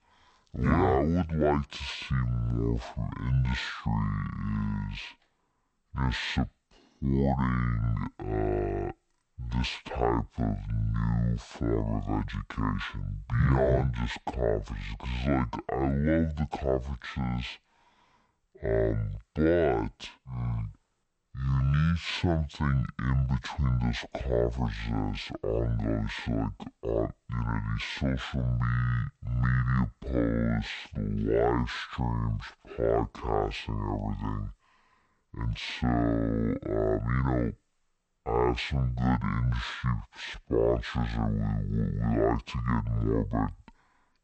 yeah. what i would like to see more from industry is you know supporting uh this type of new form of education beyond mm-hmm. just conferences because like i love the conferences um but mm. You need something in between those conferences, ongoing, so like on you know these social media posts, the live streams, podcasting, everything. And so um, you know, I have some good industry sponsors, that we we like to get more, but